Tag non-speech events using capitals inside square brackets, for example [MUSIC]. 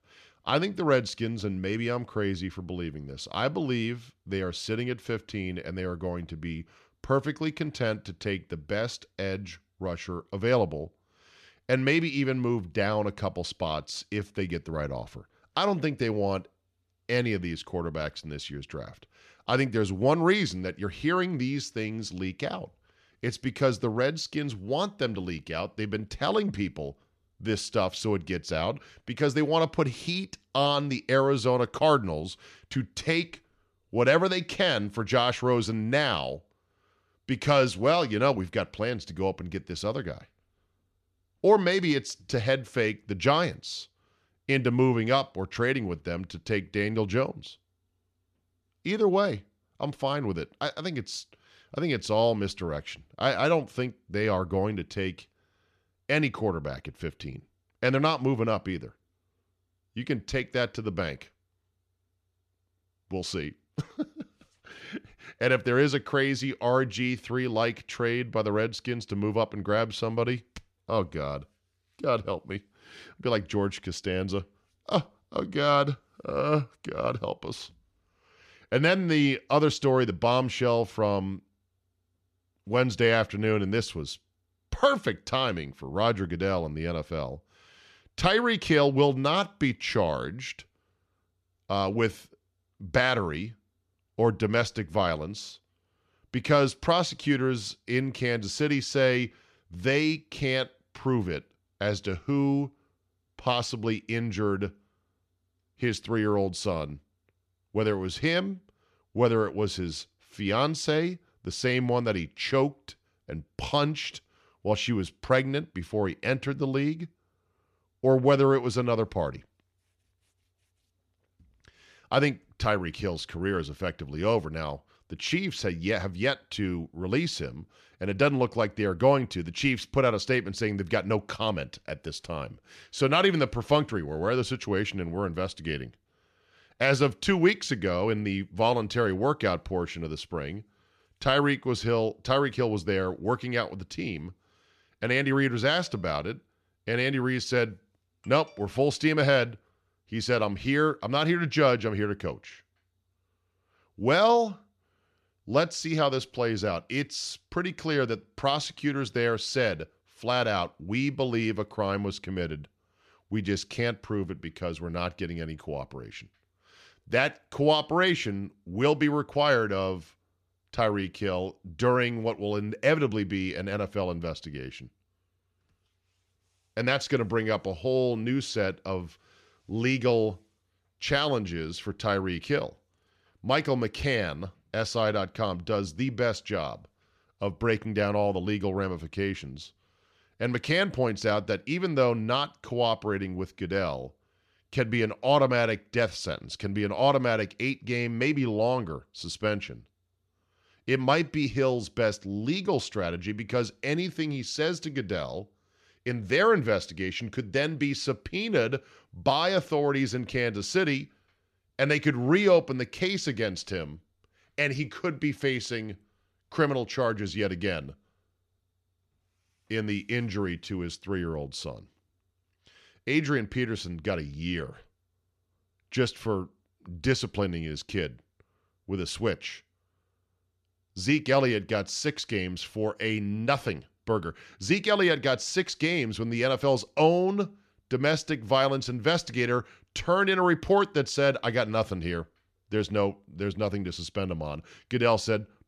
I think the Redskins, and maybe I'm crazy for believing this, I believe they are sitting at 15 and they are going to be perfectly content to take the best edge rusher available and maybe even move down a couple spots if they get the right offer. I don't think they want any of these quarterbacks in this year's draft. I think there's one reason that you're hearing these things leak out it's because the Redskins want them to leak out. They've been telling people this stuff so it gets out because they want to put heat on the arizona cardinals to take whatever they can for josh rosen now because well you know we've got plans to go up and get this other guy or maybe it's to head fake the giants into moving up or trading with them to take daniel jones either way i'm fine with it i, I think it's i think it's all misdirection i, I don't think they are going to take any quarterback at 15 and they're not moving up either you can take that to the bank we'll see [LAUGHS] and if there is a crazy rg3 like trade by the redskins to move up and grab somebody oh god god help me be like george costanza oh, oh god oh, god help us and then the other story the bombshell from wednesday afternoon and this was Perfect timing for Roger Goodell and the NFL. Tyree Kill will not be charged uh, with battery or domestic violence because prosecutors in Kansas City say they can't prove it as to who possibly injured his three-year-old son. Whether it was him, whether it was his fiance, the same one that he choked and punched. While she was pregnant before he entered the league, or whether it was another party. I think Tyreek Hill's career is effectively over. Now, the Chiefs have yet, have yet to release him, and it doesn't look like they are going to. The Chiefs put out a statement saying they've got no comment at this time. So, not even the perfunctory. We're aware of the situation and we're investigating. As of two weeks ago, in the voluntary workout portion of the spring, Tyreke was Hill. Tyreek Hill was there working out with the team. And Andy Reid was asked about it, and Andy Reid said, Nope, we're full steam ahead. He said, I'm here. I'm not here to judge, I'm here to coach. Well, let's see how this plays out. It's pretty clear that prosecutors there said flat out, We believe a crime was committed. We just can't prove it because we're not getting any cooperation. That cooperation will be required of. Tyree Kill during what will inevitably be an NFL investigation. And that's going to bring up a whole new set of legal challenges for Tyree Kill. Michael McCann, SI.com, does the best job of breaking down all the legal ramifications. And McCann points out that even though not cooperating with Goodell can be an automatic death sentence, can be an automatic eight game, maybe longer suspension. It might be Hill's best legal strategy because anything he says to Goodell in their investigation could then be subpoenaed by authorities in Kansas City and they could reopen the case against him and he could be facing criminal charges yet again in the injury to his three year old son. Adrian Peterson got a year just for disciplining his kid with a switch. Zeke Elliott got six games for a nothing burger Zeke Elliott got six games when the NFL's own domestic violence investigator turned in a report that said I got nothing here there's no there's nothing to suspend him on Goodell said